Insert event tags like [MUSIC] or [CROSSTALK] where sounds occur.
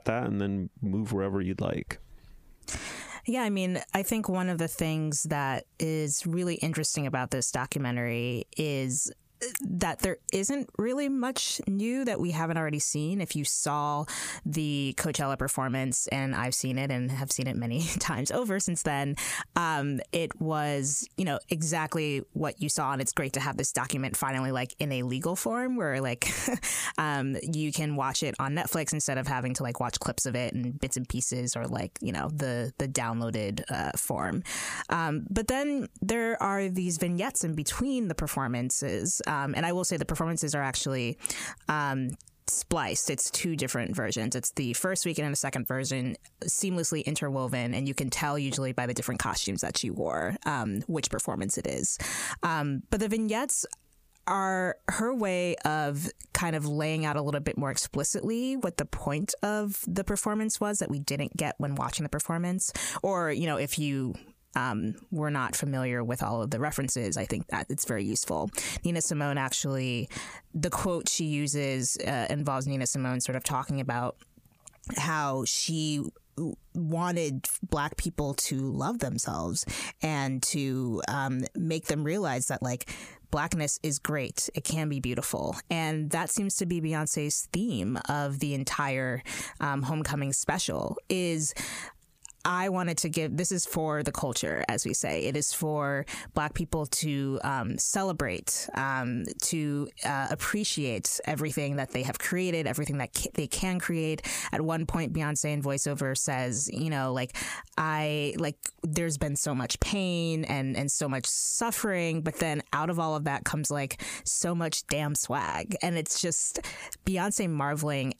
that and then move wherever you'd like. Yeah, I mean, I think one of the things that is really interesting about this documentary is that there isn't really much new that we haven't already seen. if you saw the Coachella performance and I've seen it and have seen it many times over since then, um, it was you know exactly what you saw and it's great to have this document finally like in a legal form where like [LAUGHS] um, you can watch it on Netflix instead of having to like watch clips of it and bits and pieces or like you know the the downloaded uh, form. Um, but then there are these vignettes in between the performances. Um, um, and I will say the performances are actually um, spliced. It's two different versions. It's the first week and the second version, seamlessly interwoven. And you can tell usually by the different costumes that she wore um, which performance it is. Um, but the vignettes are her way of kind of laying out a little bit more explicitly what the point of the performance was that we didn't get when watching the performance. Or, you know, if you. Um, we're not familiar with all of the references. I think that it's very useful. Nina Simone actually, the quote she uses uh, involves Nina Simone sort of talking about how she wanted black people to love themselves and to um, make them realize that like blackness is great, it can be beautiful. And that seems to be beyonce's theme of the entire um, homecoming special is, I wanted to give. This is for the culture, as we say. It is for Black people to um, celebrate, um, to uh, appreciate everything that they have created, everything that ca- they can create. At one point, Beyoncé in voiceover says, "You know, like I like. There's been so much pain and and so much suffering, but then out of all of that comes like so much damn swag, and it's just." Beyonce marveling